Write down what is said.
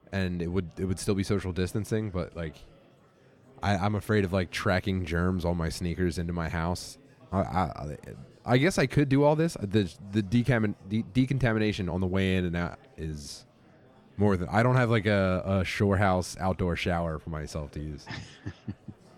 and it would it would still be social distancing but like, I I'm afraid of like tracking germs on my sneakers into my house. I I I guess I could do all this the the decam- de- decontamination on the way in and out is more than I don't have like a a shore house outdoor shower for myself to use.